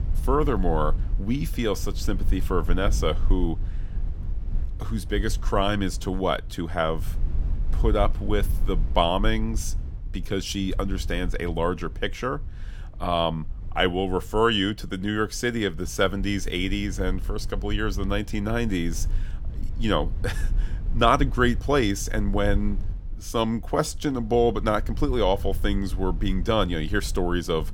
furthermore, we feel such sympathy for Vanessa who whose biggest crime is to what to have put up with the bombings because she understands a larger picture. Um, I will refer you to the New York City of the 70s, 80s, and first couple of years of the 1990s. You know, not a great place. And when some questionable but not completely awful things were being done, you know, you hear stories of